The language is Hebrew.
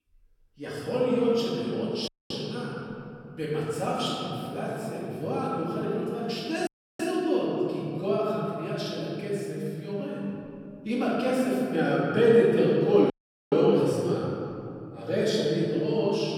יכול להיות שבעוד שנה, במצב של אינפלציה גבוהה, אני אוכל לקנות רק שני זוגות, כי כוח הקנייה של הכסף יורד. אם הכסף מאבד את ערכו לאורך זמן, הרי שאני אדרוש